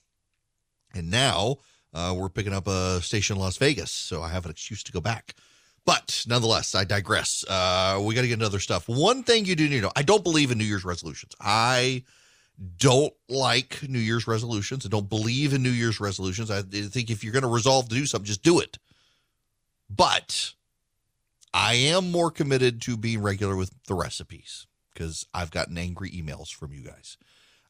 And now uh, we're picking up a station in Las Vegas. So I have an excuse to go back. But nonetheless, I digress. Uh, we got to get another stuff. One thing you do need you to know I don't believe in New Year's resolutions. I don't like New Year's resolutions I don't believe in New Year's resolutions. I think if you're going to resolve to do something, just do it. But. I am more committed to being regular with the recipes because I've gotten angry emails from you guys